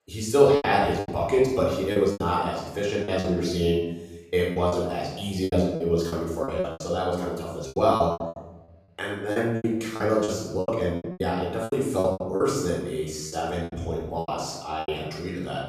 he still had his buckets, but he, it was not as efficient as we were seeing. It wasn't as easy as it was coming for him. So that was kind of tough as well. And then you kind of just look and yeah, it definitely felt worse than a seven-point loss. I had tweeted that